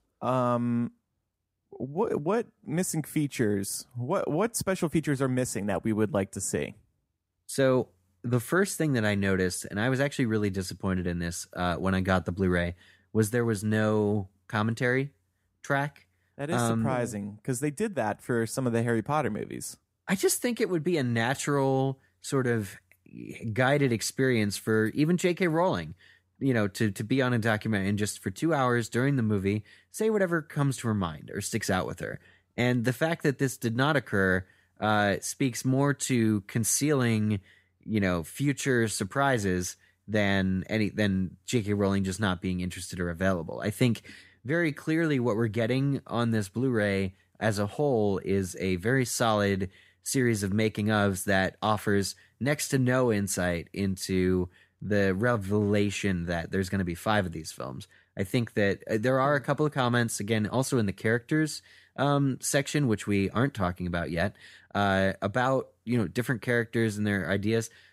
um what what missing features what what special features are missing that we would like to see so the first thing that i noticed and i was actually really disappointed in this uh when i got the blu-ray was there was no commentary track that is um, surprising because they did that for some of the harry potter movies i just think it would be a natural sort of guided experience for even jk rowling you know, to, to be on a document and just for two hours during the movie say whatever comes to her mind or sticks out with her. And the fact that this did not occur, uh, speaks more to concealing, you know, future surprises than any than JK Rowling just not being interested or available. I think very clearly what we're getting on this Blu-ray as a whole is a very solid series of making of's that offers next to no insight into the revelation that there's going to be five of these films. I think that there are a couple of comments, again, also in the characters um, section, which we aren't talking about yet, uh, about you know different characters and their ideas.